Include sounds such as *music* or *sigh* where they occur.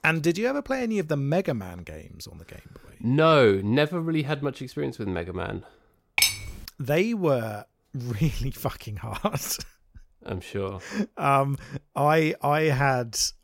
And did you ever play any of the Mega Man games on the Game Boy? No, never really had much experience with Mega Man. They were really fucking hard. *laughs* I'm sure. Um, I, I had,